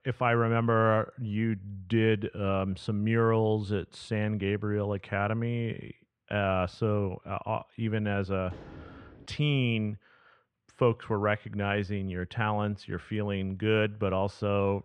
if I remember, you did um, some murals at San Gabriel Academy. Uh, so uh, even as a Teen, folks were recognizing your talents, you're feeling good, but also